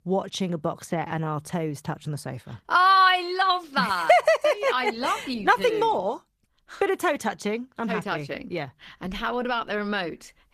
watching a box set and our toes touch on the sofa. Oh, I love that. See, I love you. Nothing too. more bit of toe-touching. Toe-touching? Yeah. And how what about the remote?